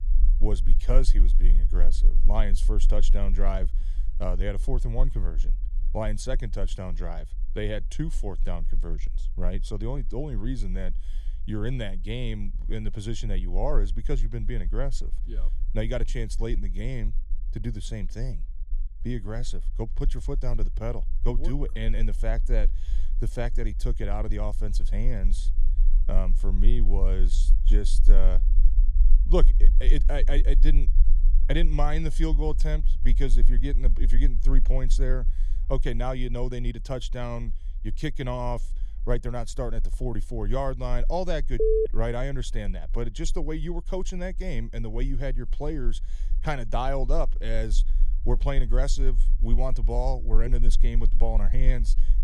was because he was being aggressive. Lions first touchdown drive, uh, they had a fourth and one conversion. Lions second touchdown drive. They had two fourth down conversions, right? So the only the only reason that you're in that game in the position that you are is because you've been being aggressive. Yep. Now you got a chance late in the game to do the same thing, be aggressive, go put your foot down to the pedal, go Work. do it. And and the fact that the fact that he took it out of the offensive hands um, for me was just uh, look, it, it I I didn't I didn't mind the field goal attempt because if you're getting a, if you're getting three points there. Okay, now you know they need a touchdown. You're kicking off, right? They're not starting at the 44 yard line. All that good, shit, right? I understand that, but just the way you were coaching that game and the way you had your players kind of dialed up as we're playing aggressive, we want the ball, we're ending this game with the ball in our hands,